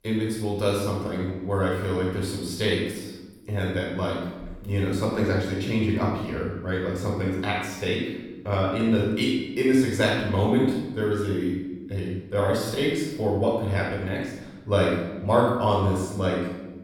invincible does something where i feel like there's some stakes and that like you know something's actually changing up here right like something's at stake uh in the in this exact moment there is a a there are stakes for what could happen next like mark on this like